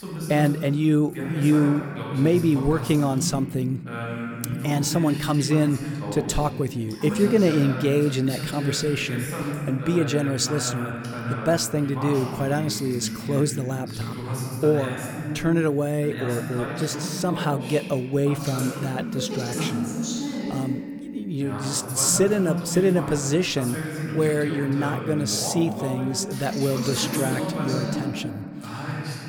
and and you you may be working on something and someone comes in to talk with you if you're going to engage in that conversation and be a generous listener the best thing to do quite honestly is close the laptop or turn it away or or just somehow get away from that distraction um, you just sit in a sit in a position where you're not gonna see things that will distract your attention.